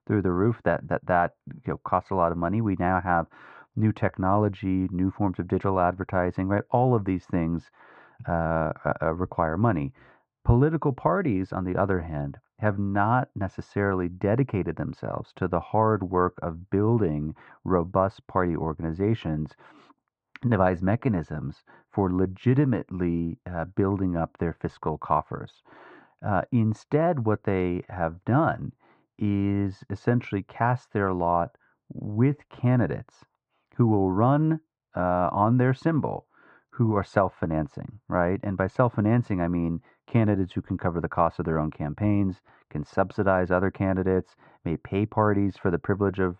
through the roof that that, that you know, costs a lot of money we now have new technology new forms of digital advertising right all of these things uh, uh, require money political parties on the other hand have not necessarily dedicated themselves to the hard work of building robust party organizations devise mechanisms for legitimately uh, building up their fiscal coffers. Uh, instead, what they have done is essentially cast their lot with candidates who will run uh, on their symbol, who are self-financing. Right, and by self-financing, I mean candidates who can cover the cost of their own campaigns, can subsidize other candidates, may pay parties for the privilege of